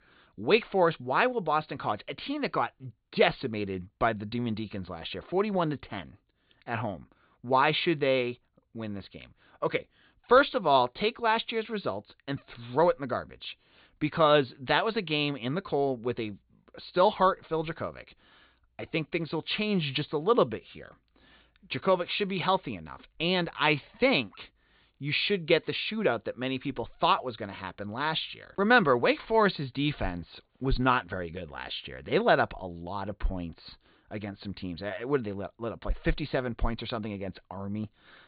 Wake Forest. Why will Boston College, a team that got decimated by the Demon Deacons last year, forty-one to ten at home, why should they win this game? Okay. First of all, take last year's results and throw it in the garbage because that was a game in the cold with a still heart Phil Djokovic. I think things will change just a little bit here. Djokovic should be healthy enough, and I think you should get the shootout that many people thought was going to happen last year. Remember, Wake Forest's defense was not very good last year. They let up a lot of points against some teams. What did they let, let up like 57 points or something against Army?